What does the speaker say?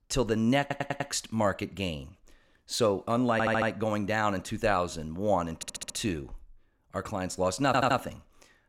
till the next market gain. So, unlike going down in two thousand one and two, our clients lost nothing.